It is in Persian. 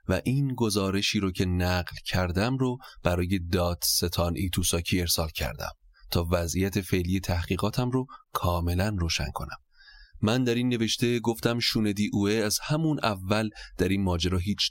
و این گزارشی رو که نقل کردم رو برای دات ستان ایتوساکی ارسال کردم تا وضعیت فعلی تحقیقاتم رو کاملا روشن کنم من در این نوشته گفتم شوندی اوه از همون اول در این ماجرا هیچ